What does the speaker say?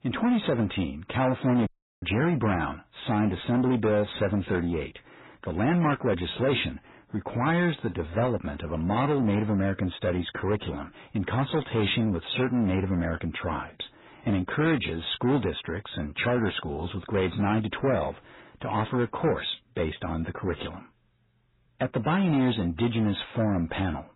California Jerry Brown signed Assembly Bill 738. The landmark legislation requires the development of a model Native American Studies curriculum in consultation with certain Native American tribes and encourages school districts and charter schools with grades 9 to 12 to offer a course based on the curriculum. At the Bioneers Indigenous Forum panel,